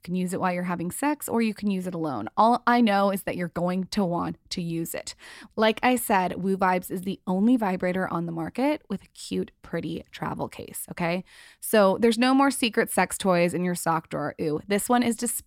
can use it while you're having sex or you can use it alone all i know is that you're going to want to use it like i said woo vibes is the only vibrator on the market with a cute pretty travel case okay so there's no more secret sex toys in your sock drawer ooh this one is